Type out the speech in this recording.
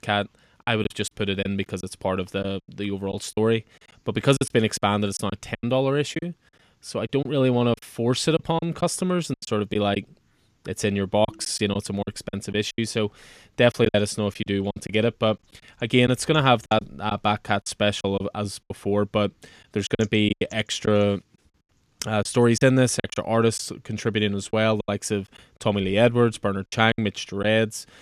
I would have just put it in because it's part of the, the overall story. But because it's been expanded, it's now a $10 issue. So I don't really want to force it upon customers and sort of be like, it's in your box, you know, it's a more expensive issue. So definitely let us know if you do want to get it. But. Again, it's going to have that uh, Batcat special of, as before, but there's going to be extra uh, stories in this, extra artists contributing as well, the likes of Tommy Lee Edwards, Bernard Chang, Mitch Dredds,